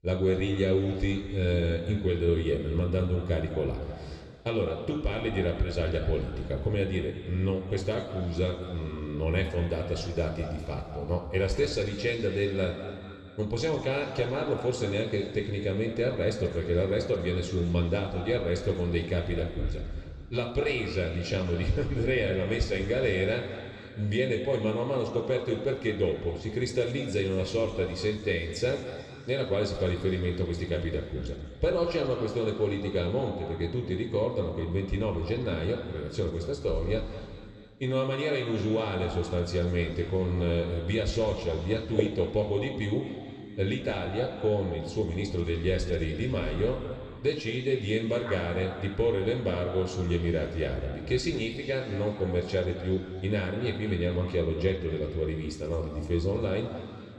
la guerriglia UTI eh, in quel dello Yemen mandando un carico là allora tu parli di rappresaglia politica come a dire no, questa accusa mh, non è fondata su dati di fatto no? è la stessa vicenda del non possiamo ca- chiamarlo forse neanche tecnicamente arresto perché l'arresto avviene su un mandato di arresto con dei capi d'accusa la presa diciamo di Andrea e la messa in galera viene poi mano a mano scoperto il perché dopo si cristallizza in una sorta di sentenza nella quale si fa riferimento a questi capi d'accusa però c'è una questione politica a monte perché tutti ricordano che il 29 gennaio in relazione a questa storia in una maniera inusuale sostanzialmente con eh, via social, via tweet o poco di più eh, l'Italia con il suo ministro degli esteri Di Maio decide di, di porre l'embargo sugli Emirati Arabi che significa non commerciare più in armi e qui veniamo anche all'oggetto della tua rivista no, di Difesa Online